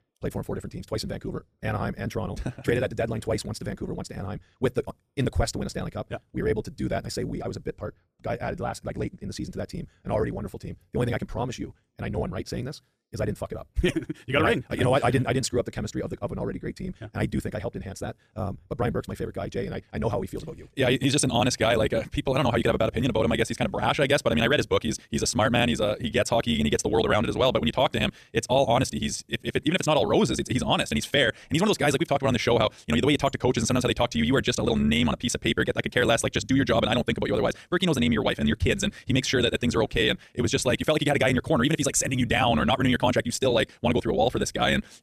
Played for him four different teams, twice in Vancouver, Anaheim, and Toronto. Traded at the deadline twice: once to Vancouver, once to Anaheim, with the uh, in the quest to win a Stanley Cup. Yeah we were able to do that and i say we i was a bit part guy added last like late in the season to that team an already wonderful team the only thing i can promise you and i know i'm right saying this is i didn't fuck it up you got and a I, ring I, I, you know what I, I didn't i didn't screw up the chemistry of the of an already great team yeah. and i do think i helped enhance that um, but Brian Burke's my favorite guy, Jay, and I, I know how he feels about you. Yeah, he's just an honest guy. Like uh, people, I don't know how you could have a bad opinion about him. I guess he's kind of brash, I guess. But I mean, I read his book. He's—he's he's a smart man. He's a—he gets hockey and he gets the world around it as well. But when you talk to him. It's all honesty. He's if, if it, even if it's not all roses, it's, he's honest and he's fair and he's one of those guys like we've talked about on this show how you know the way you talk to coaches and sometimes how they talk to you. You are just a little name on a piece of paper. Get I could care less. Like just do your job and I don't think about you otherwise. Berkey knows the name of your wife and your kids and he makes sure that that things are okay and it was just like you felt like you had a guy in your corner even if he's like sending you down or not renewing your contract you still like want to go through a wall for this guy and